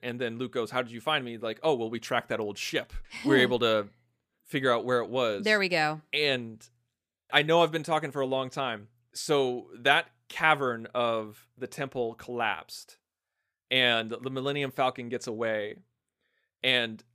And then Luke goes, "How did you find me?" And he's like, "Oh, well, we tracked that old ship. we were able to figure out where it was." There we go. And I know I've been talking for a long time, so that cavern of the temple collapsed, and the Millennium Falcon gets away. And